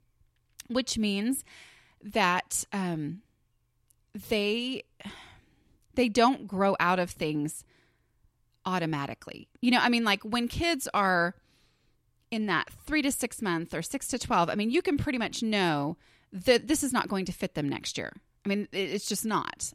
which means that um, they they don't grow out of things automatically. You know, I mean like when kids are in that 3 to 6 month or 6 to 12, I mean you can pretty much know that this is not going to fit them next year. I mean it's just not.